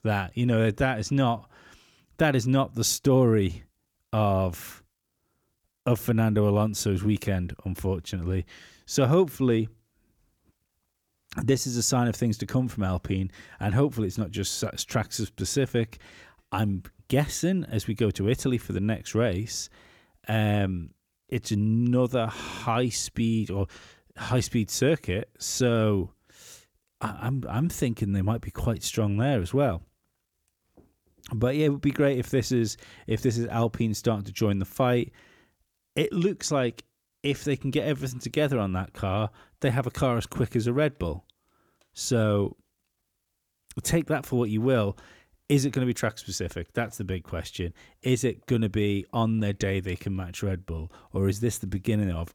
That you know that is not that is not the story of of Fernando Alonso's weekend, unfortunately, so hopefully this is a sign of things to come from Alpine, and hopefully it's not just such tracks specific. I'm guessing as we go to Italy for the next race um it's another high speed or high speed circuit so I'm I'm thinking they might be quite strong there as well, but yeah, it would be great if this is if this is Alpine starting to join the fight. It looks like if they can get everything together on that car, they have a car as quick as a Red Bull. So take that for what you will. Is it going to be track specific? That's the big question. Is it going to be on their day they can match Red Bull, or is this the beginning of